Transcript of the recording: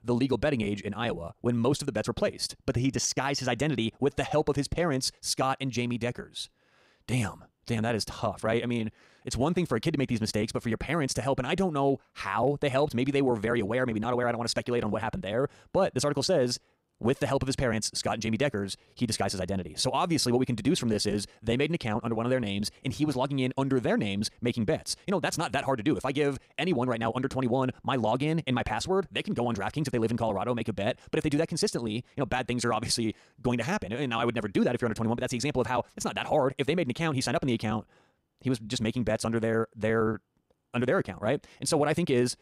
the legal betting age in Iowa, when most of the bets were placed, but that he disguised his identity with the help of his parents, Scott and Jamie Deckers." Damn, damn, that is tough, right? I mean. It's one thing for a kid to make these mistakes, but for your parents to help. And I don't know how they helped. Maybe they were very aware, maybe not aware. I don't want to speculate on what happened there. But this article says with the help of his parents Scott and Jamie Deckers he disguises his identity. So obviously what we can deduce from this is they made an account under one of their names and he was logging in under their names making bets. You know that's not that hard to do. If I give anyone right now under 21 my login and my password, they can go on DraftKings if they live in Colorado, make a bet, but if they do that consistently, you know bad things are obviously going to happen. And now I would never do that if you're under 21, but that's the example of how it's not that hard. If they made an account, he signed up in the account. He was just making bets under their, their, under their account. Right. And so what I think is